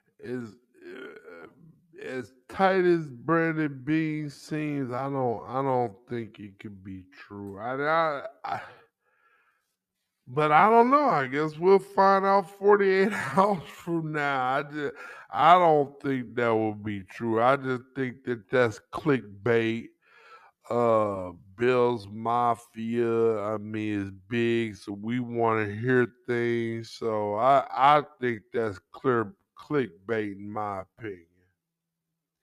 is uh, as tight as Brandon Bean seems. I don't. I don't think it could be true. I, I, I. But I don't know. I guess we'll find out forty eight hours from now. I just, I don't think that would be true. I just think that that's clickbait. Uh, Bills mafia. I mean, is big, so we want to hear things. So I. I think that's clear. Clickbait, in my opinion.